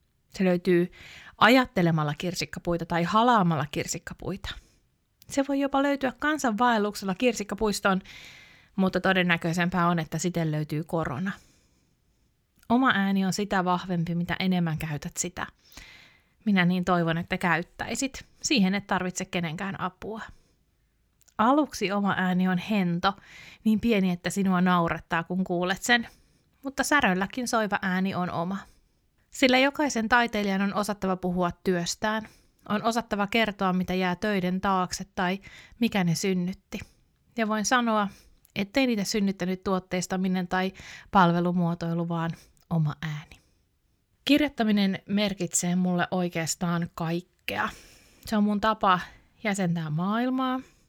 Se löytyy ajattelemalla kirsikkapuita tai halaamalla kirsikkapuita. Se voi jopa löytyä kansanvaelluksella kirsikkapuistoon, mutta todennäköisempää on, että siten löytyy korona oma ääni on sitä vahvempi, mitä enemmän käytät sitä. Minä niin toivon, että käyttäisit. Siihen et tarvitse kenenkään apua. Aluksi oma ääni on hento, niin pieni, että sinua naurattaa, kun kuulet sen. Mutta särölläkin soiva ääni on oma. Sillä jokaisen taiteilijan on osattava puhua työstään. On osattava kertoa, mitä jää töiden taakse tai mikä ne synnytti. Ja voin sanoa, ettei niitä synnyttänyt tuotteistaminen tai palvelumuotoilu, vaan Oma ääni. Kirjoittaminen merkitsee mulle oikeastaan kaikkea. Se on mun tapa jäsentää maailmaa.